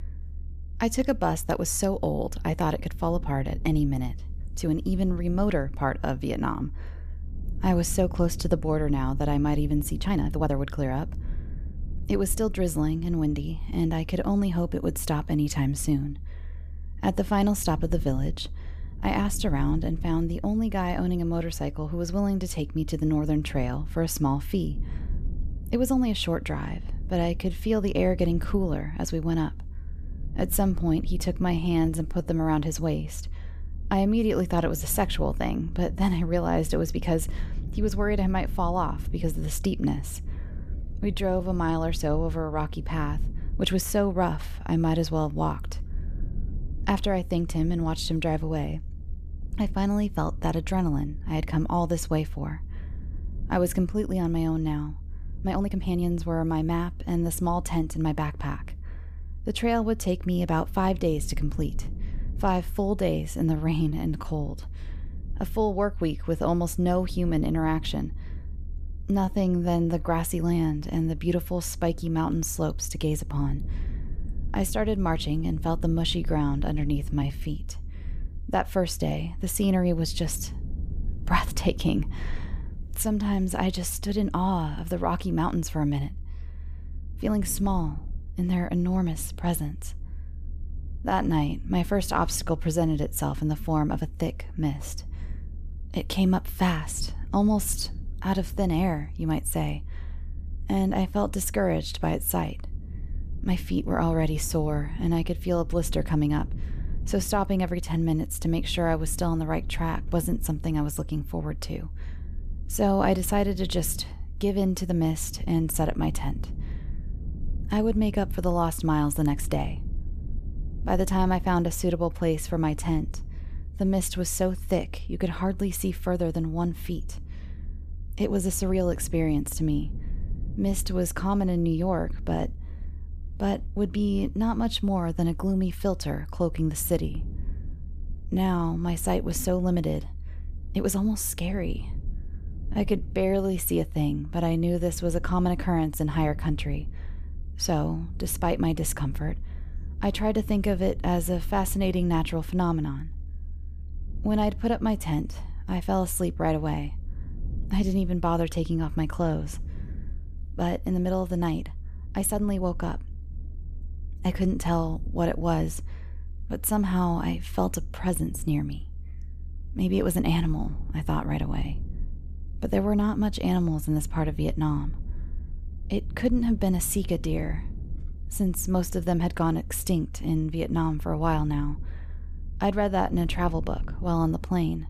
I took a bus that was so old I thought it could fall apart at any minute to an even remoter part of Vietnam. I was so close to the border now that I might even see China if the weather would clear up it was still drizzling and windy and i could only hope it would stop any time soon at the final stop of the village i asked around and found the only guy owning a motorcycle who was willing to take me to the northern trail for a small fee. it was only a short drive but i could feel the air getting cooler as we went up at some point he took my hands and put them around his waist i immediately thought it was a sexual thing but then i realized it was because he was worried i might fall off because of the steepness. We drove a mile or so over a rocky path, which was so rough I might as well have walked. After I thanked him and watched him drive away, I finally felt that adrenaline I had come all this way for. I was completely on my own now. My only companions were my map and the small tent in my backpack. The trail would take me about five days to complete five full days in the rain and cold. A full work week with almost no human interaction. Nothing than the grassy land and the beautiful spiky mountain slopes to gaze upon. I started marching and felt the mushy ground underneath my feet. That first day, the scenery was just breathtaking. Sometimes I just stood in awe of the Rocky Mountains for a minute, feeling small in their enormous presence. That night, my first obstacle presented itself in the form of a thick mist. It came up fast, almost out of thin air you might say and i felt discouraged by its sight my feet were already sore and i could feel a blister coming up so stopping every 10 minutes to make sure i was still on the right track wasn't something i was looking forward to so i decided to just give in to the mist and set up my tent i would make up for the lost miles the next day by the time i found a suitable place for my tent the mist was so thick you could hardly see further than 1 feet it was a surreal experience to me. Mist was common in New York, but but would be not much more than a gloomy filter cloaking the city. Now, my sight was so limited. It was almost scary. I could barely see a thing, but I knew this was a common occurrence in higher country. So, despite my discomfort, I tried to think of it as a fascinating natural phenomenon. When I'd put up my tent, I fell asleep right away. I didn't even bother taking off my clothes. But in the middle of the night, I suddenly woke up. I couldn't tell what it was, but somehow I felt a presence near me. Maybe it was an animal, I thought right away. But there were not much animals in this part of Vietnam. It couldn't have been a Sika deer, since most of them had gone extinct in Vietnam for a while now. I'd read that in a travel book while on the plane